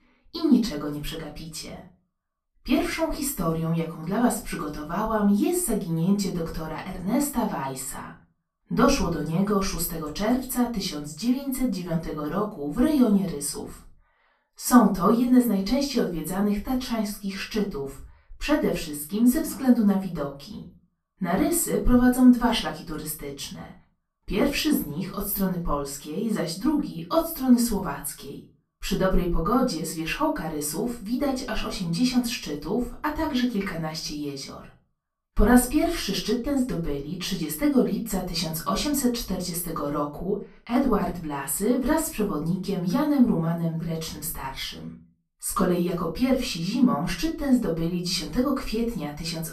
i niczego nie przegapicie. Pierwszą historią, jaką dla Was przygotowałam, jest zaginięcie doktora Ernesta Weissa. Doszło do niego 6 czerwca 1909 roku w rejonie Rysów. Są to jedne z najczęściej odwiedzanych tatrzańskich szczytów, przede wszystkim ze względu na widoki. Na rysy prowadzą dwa szlaki turystyczne, pierwszy z nich od strony polskiej, zaś drugi od strony słowackiej. Przy dobrej pogodzie z wierzchołka rysów widać aż 80 szczytów, a także kilkanaście jezior. Po raz pierwszy szczyt ten zdobyli 30 lipca 1840 roku Edward Blasy wraz z przewodnikiem Janem Rumanem Drecznym Starszym. Z kolei jako pierwsi zimą szczyt ten zdobyli 10 kwietnia